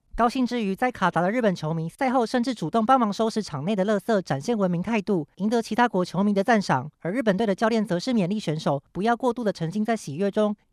。高兴之余，在卡达的日本球迷赛后甚至主动帮忙收拾场内的垃圾，展现文明态度，赢得其他国球迷的赞赏。而日本队的教练则是勉励选手不要过度的沉浸在喜悦中